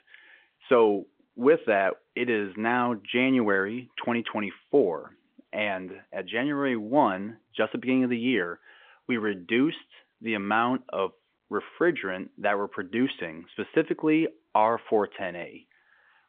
So, with that, it is now January 2024. And at January 1, just the beginning of the year, we reduced the amount of refrigerant that we're producing, specifically R410A.